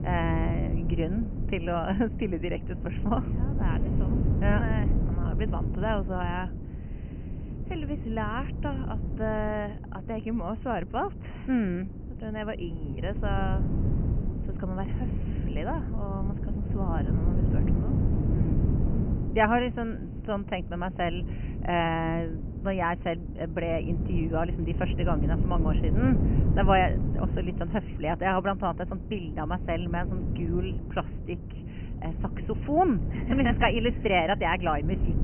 Eh, grunn til å stille direkte spørsmål? Ja, det er litt sånn. Men ja. eh, man har jo blitt vant til det. Og så har jeg heldigvis lært da, at, at jeg ikke må svare på alt. Mm. Jeg tror Da jeg var yngre, så, så skal man være høflig, da og man skal sånn, svare når man blir spurt om noe. Mm. Jeg har liksom, sånn, tenkt med meg selv eh, Når jeg selv ble intervjua liksom, de første gangene for mange år siden, Da var jeg også litt sånn høflig. At Jeg har bl.a. et bilde av meg selv med en sånn gul plastikksaksofon eh, som liksom skal illustrere at jeg er glad i